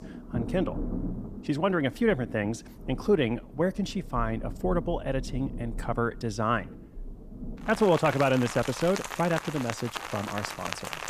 on kindle she's wondering a few different things including where can she find affordable editing and cover design that's what we'll talk about in this episode right after the message from our sponsor